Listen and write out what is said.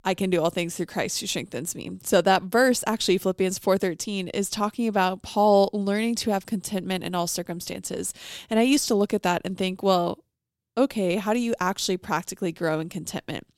I can do all things through Christ who strengthens me. So that verse actually, Philippians 4:13, is talking about Paul learning to have contentment in all circumstances. And I used to look at that and think, Well, Okay, how do you actually practically grow in contentment?